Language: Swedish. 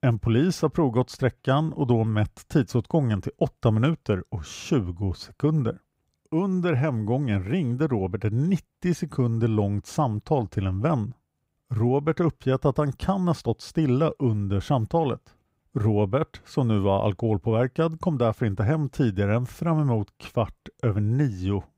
En polis har provgått sträckan och då mätt tidsåtgången till 8 minuter och 20 sekunder. Under hemgången ringde Robert ett 90 sekunder långt samtal till en vän. Robert uppgett att han kan ha stått stilla under samtalet. Robert, som nu var alkoholpåverkad, kom därför inte hem tidigare än fram emot kvart över nio